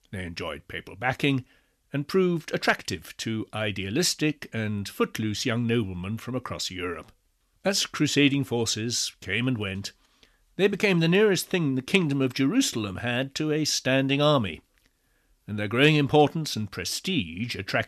They enjoyed papal backing and proved attractive to idealistic and footloose young noblemen from across Europe. As crusading forces came and went, they became the nearest thing the Kingdom of Jerusalem had to a standing army. And their growing importance and prestige